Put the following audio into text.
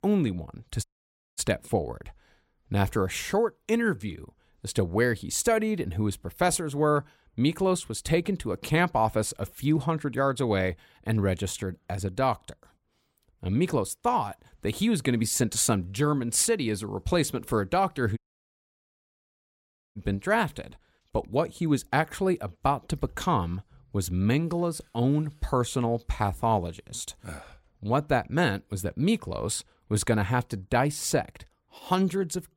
only one to step forward. And after a short interview as to where he studied and who his professors were, Miklos was taken to a camp office a few hundred yards away and registered as a doctor. Now, Miklos thought that he was going to be sent to some german city as a replacement for a doctor who'd been drafted, but what he was actually about to become was Mengele's own personal pathologist. What that meant was that Miklos was going to have to dissect hundreds of